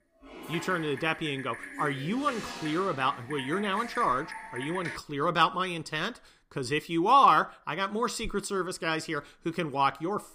you turn to the deputy and go, Are you unclear about, well, you're now in charge. Are you unclear about my intent? Because if you are, I got more Secret Service guys here who can walk your